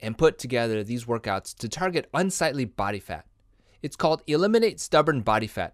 and put together these workouts to target unsightly body fat. It's called Eliminate Stubborn Body Fat